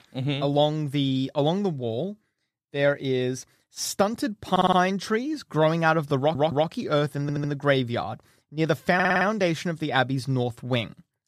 along, the, along the wall, there is stunted pine trees growing out of the rocky earth in the graveyard near the foundation of the abbey's north wing.